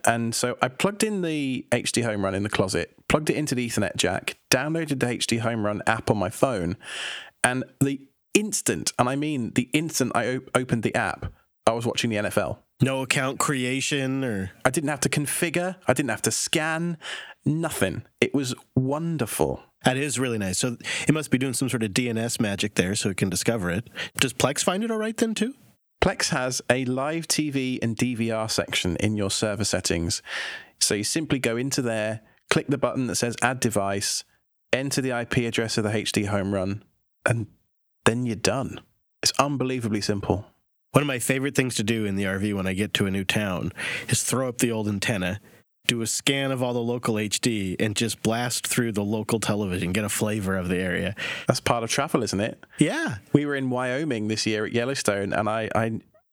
uh, and so I plugged in the HD Home Run in the closet, plugged it into the ethernet jack, downloaded the HD Home Run app on my phone, and the instant, and I mean the instant I op- opened the app, I was watching the NFL. No account creation or I didn't have to configure, I didn't have to scan nothing. It was Wonderful. That is really nice. So it must be doing some sort of DNS magic there so it can discover it. Does Plex find it all right then too? Plex has a live TV and DVR section in your server settings. So you simply go into there, click the button that says add device, enter the IP address of the HD home run, and then you're done. It's unbelievably simple. One of my favorite things to do in the RV when I get to a new town is throw up the old antenna. Do a scan of all the local HD and just blast through the local television, get a flavor of the area. That's part of travel, isn't it? Yeah. We were in Wyoming this year at Yellowstone, and I I,